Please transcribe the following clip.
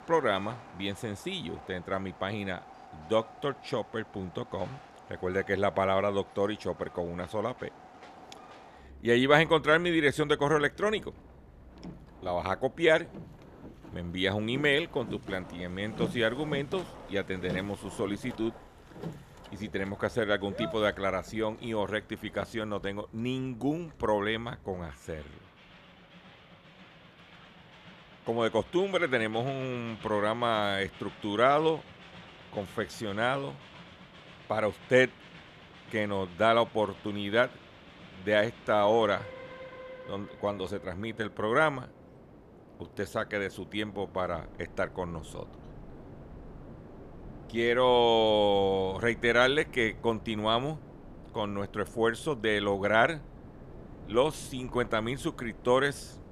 programa, bien sencillo. Usted entra a mi página doctorchopper.com. Recuerde que es la palabra doctor y chopper con una sola P. Y allí vas a encontrar mi dirección de correo electrónico. La vas a copiar. Me envías un email con tus planteamientos y argumentos y atenderemos su solicitud. Y si tenemos que hacer algún tipo de aclaración y o rectificación, no tengo ningún problema con hacerlo. Como de costumbre, tenemos un programa estructurado, confeccionado para usted que nos da la oportunidad de a esta hora, donde, cuando se transmite el programa. Usted saque de su tiempo para estar con nosotros. Quiero reiterarles que continuamos con nuestro esfuerzo de lograr los 50 mil suscriptores